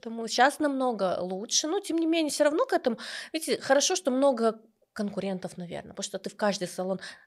сейчас намного лучше. Но тем не менее, все равно к этому видите хорошо, что много конкурентов, наверное. Потому что ты в каждый салон